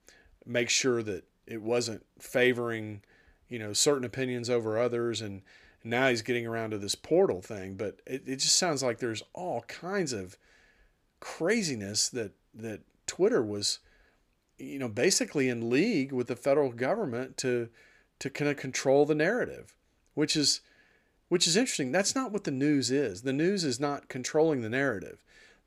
make sure that it wasn't favoring, you know, certain opinions over others. And now he's getting around to this portal thing. But it, it just sounds like there's all kinds of craziness that that Twitter was you know basically in league with the federal government to, to kind of control the narrative which is which is interesting that's not what the news is the news is not controlling the narrative